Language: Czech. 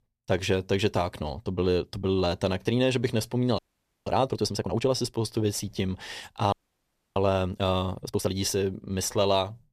takže, takže tak, no, to byly, to byly léta, na který ne, že bych nespomínal rád, protože jsem se jako naučila si spoustu věcí tím, ale uh, spousta lidí si myslela,